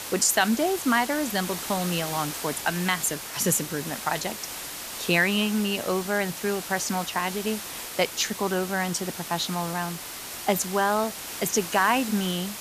which some days might have resembled pulling me along towards a massive process improvement project, carrying me over and through a personal tragedy that trickled over into the professional realm, as well as to guide me.